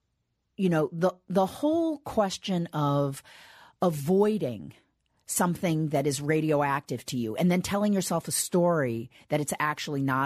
you know, the the whole question of avoiding Something that is radioactive to you, and then telling yourself a story that it 's actually